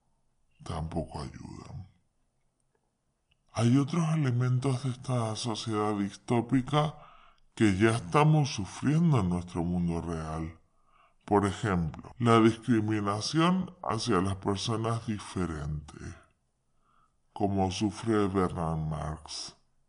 tampoco ayudan. Hay otros elementos de esta sociedad distópica que ya estamos sufriendo en nuestro mundo real. Por ejemplo, la discriminación hacia las personas diferentes, como sufre Bernard Marx.